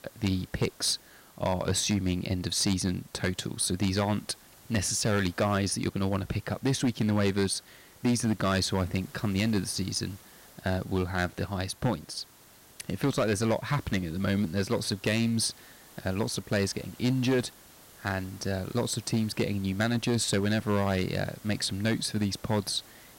the picks are assuming end of season totals. So, these aren't Necessarily, guys that you're going to want to pick up this week in the waivers. These are the guys who I think, come the end of the season, uh, will have the highest points. It feels like there's a lot happening at the moment. There's lots of games, uh, lots of players getting injured, and uh, lots of teams getting new managers. So, whenever I uh, make some notes for these pods,